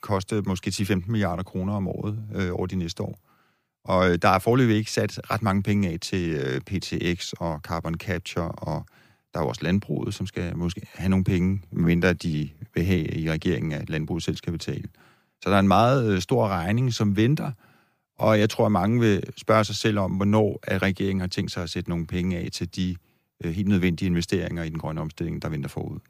Koste måske 10-15 milliarder kroner om året øh, over de næste år. Og øh, der er forløbig ikke sat ret mange penge af til øh, PTX og Carbon Capture, og der er jo også Landbruget, som skal måske have nogle penge, mindre de vil have i regeringen, at Landbruget selv skal betale. Så der er en meget øh, stor regning, som venter, og jeg tror, at mange vil spørge sig selv om, hvornår er regeringen har tænkt sig at sætte nogle penge af til de øh, helt nødvendige investeringer i den grønne omstilling, der venter forud.